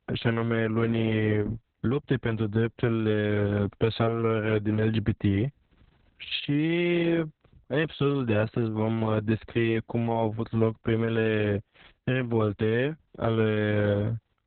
și anume lunii lupte pentru drepturile persoanelor din LGBT. Și în episodul de astăzi vom descrie cum au avut loc primele revolte ale